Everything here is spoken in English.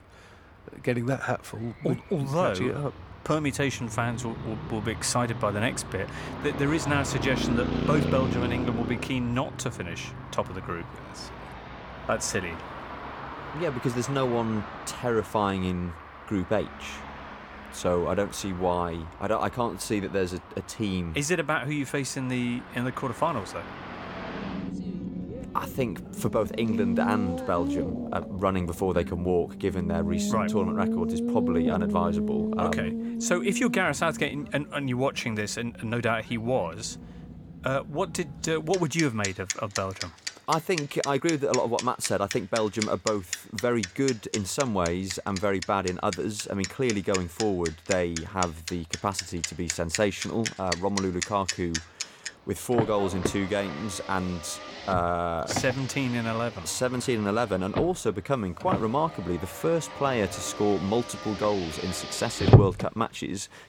getting that hatful. Although. Although permutation fans will, will, will be excited by the next bit, there is now a suggestion that both Belgium and England will be keen not to finish top of the group. Yeah, that's silly. That's silly. Yeah, because there's no-one terrifying in Group H. So I don't see why... I, don't, I can't see that there's a, a team... Is it about who you face in the, in the quarter-finals, though? I think for both England and Belgium, uh, running before they can walk, given their recent right. tournament records, is probably unadvisable. Um, okay, so if you're Gareth Southgate and, and, and you're watching this, and, and no doubt he was, uh, what did uh, what would you have made of, of Belgium? I think I agree with a lot of what Matt said. I think Belgium are both very good in some ways and very bad in others. I mean, clearly going forward, they have the capacity to be sensational. Uh, Romelu Lukaku with four goals in two games and. Uh, 17 and 11. 17 and 11, and also becoming quite remarkably the first player to score multiple goals in successive World Cup matches